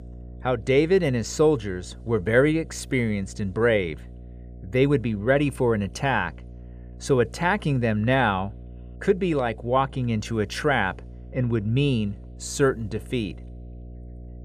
how david and his soldiers were very experienced and brave they would be ready for an attack so attacking them now could be like walking into a trap and would mean certain defeat